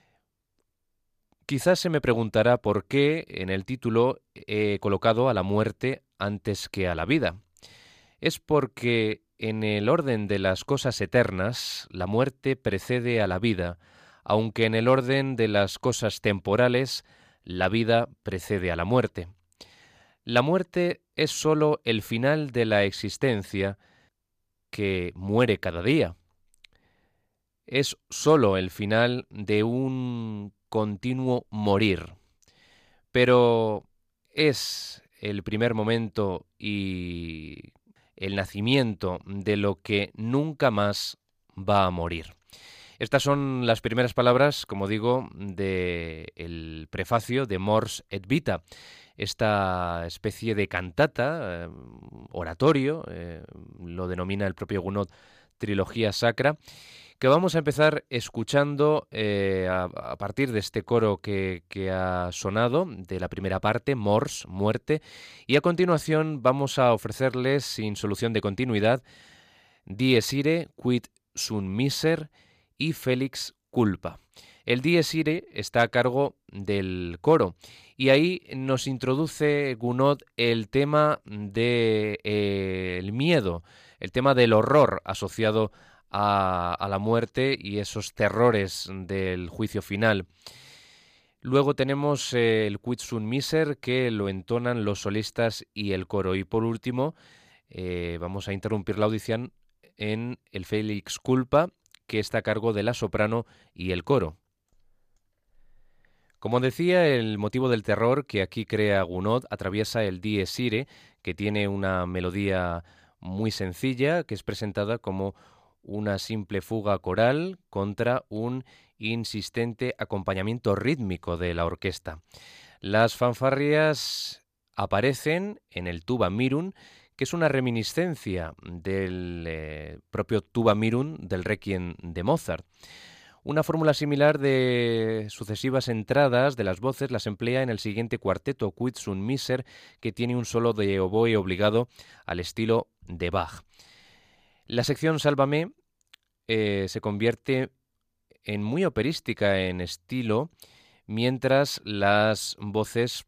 Quizás se me preguntará por qué en el título he colocado a la muerte antes que a la vida. Es porque. En el orden de las cosas eternas, la muerte precede a la vida, aunque en el orden de las cosas temporales, la vida precede a la muerte. La muerte es sólo el final de la existencia que muere cada día. Es sólo el final de un continuo morir. Pero es el primer momento y el nacimiento de lo que nunca más va a morir estas son las primeras palabras como digo de el prefacio de mors et vita esta especie de cantata eh, oratorio eh, lo denomina el propio gunod trilogía sacra que vamos a empezar escuchando eh, a, a partir de este coro que, que ha sonado, de la primera parte, Mors, muerte, y a continuación vamos a ofrecerles, sin solución de continuidad, Diesire, quid sun miser y Félix, culpa. El Diesire está a cargo del coro y ahí nos introduce Gunod el tema de eh, el miedo, el tema del horror asociado a, a la muerte y esos terrores del juicio final. Luego tenemos eh, el quitsun miser que lo entonan los solistas y el coro. Y por último eh, vamos a interrumpir la audición en el Félix Culpa que está a cargo de la soprano y el coro. Como decía el motivo del terror que aquí crea Gunod atraviesa el die sire que tiene una melodía muy sencilla que es presentada como una simple fuga coral contra un insistente acompañamiento rítmico de la orquesta. Las fanfarrias aparecen en el tuba mirum, que es una reminiscencia del eh, propio tuba mirum del requiem de Mozart. Una fórmula similar de sucesivas entradas de las voces las emplea en el siguiente cuarteto quitsun miser, que tiene un solo de oboe obligado al estilo de Bach. La sección Sálvame eh, se convierte en muy operística en estilo, mientras las voces,